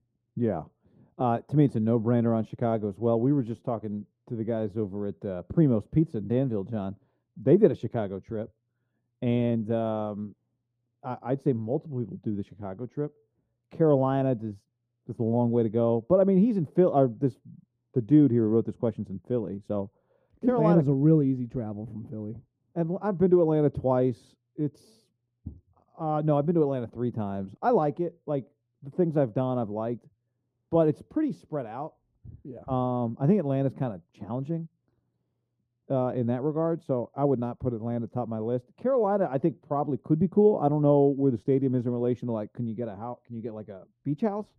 Yeah. Uh, to me, it's a no brainer on Chicago as well. We were just talking. To the guys over at uh, Primo's Pizza in Danville, John. They did a Chicago trip. And um I- I'd say multiple people do the Chicago trip. Carolina does just a long way to go. But I mean he's in Philly this the dude here who wrote this question's in Philly. So Atlanta's Carolina is a really easy travel from Philly. And I've been to Atlanta twice. It's uh no, I've been to Atlanta three times. I like it. Like the things I've done I've liked, but it's pretty spread out. Yeah. Um, I think Atlanta's kind of challenging uh, in that regard. So I would not put Atlanta top of my list. Carolina I think probably could be cool. I don't know where the stadium is in relation to like can you get a house can you get like a beach house